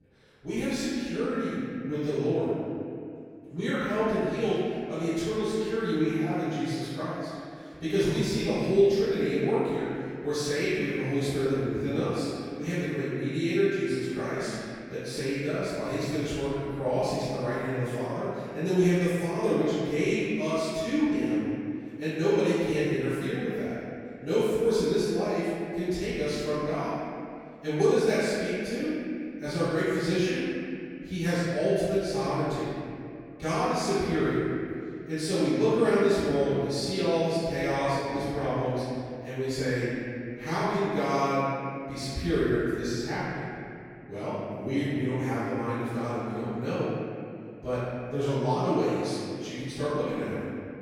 We have security with the Lord. We are helped and healed by the eternal security we have in Jesus Christ. Because we see the whole trinity at work here. We're saved, we have the Holy Spirit living within us. We have the great mediator Jesus Christ that saved us by his finished work at the cross. He's at the right hand of the Father. And then we have the Father which gave us to him and nobody can interfere with that no force in this life can take us from god and what does that speak to as our great physician he has ultimate sovereignty god is superior and so we look around this world and we see all this chaos and all these problems and we say how can god be superior if this is happening well we we don't have the mind of god and we don't know but there's a lot of ways that you can start looking at it